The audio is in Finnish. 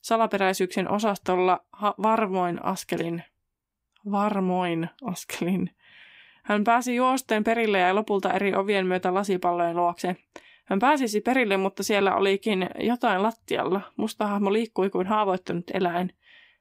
salaperäisyyksen osastolla ha- varmoin askelin. Varmoin askelin. Hän pääsi juosteen perille ja lopulta eri ovien myötä lasipallojen luokse. Hän pääsisi perille, mutta siellä olikin jotain lattialla. Musta hahmo liikkui kuin haavoittunut eläin.